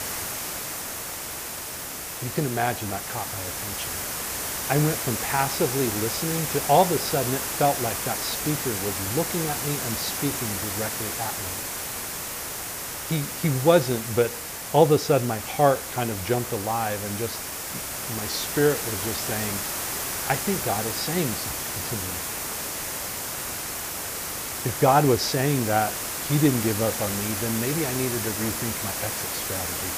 you can imagine that caught my attention. I went from passively listening to all of a sudden it felt like that speaker was looking at me and speaking directly at me. He, he wasn't, but all of a sudden my heart kind of jumped alive and just my spirit was just saying, I think God is saying something to me. If God was saying that He didn't give up on me, then maybe I needed to rethink my exit strategy.